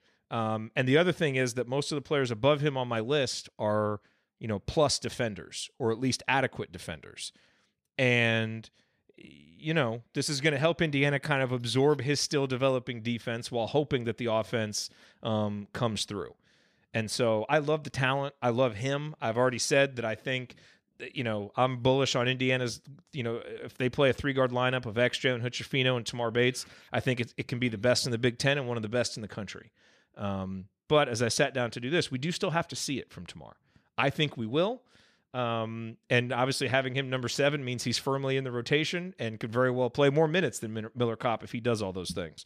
um, and the other thing is that most of the players above him on my list are you know plus defenders or at least adequate defenders and you know, this is going to help Indiana kind of absorb his still developing defense while hoping that the offense um, comes through. And so, I love the talent. I love him. I've already said that I think, that, you know, I'm bullish on Indiana's. You know, if they play a three guard lineup of XJ and Hutschefino and Tamar Bates, I think it, it can be the best in the Big Ten and one of the best in the country. Um, but as I sat down to do this, we do still have to see it from tomorrow. I think we will. Um and obviously having him number seven means he's firmly in the rotation and could very well play more minutes than Miller Cop if he does all those things.